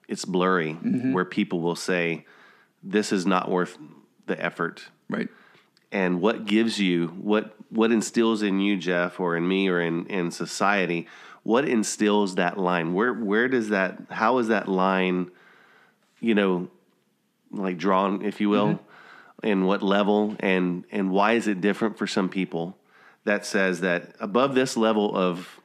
it's blurry mm-hmm. where people will say this is not worth the effort right and what gives you what what instills in you jeff or in me or in, in society what instills that line where where does that how is that line you know like drawn if you will and mm-hmm. what level and and why is it different for some people that says that above this level of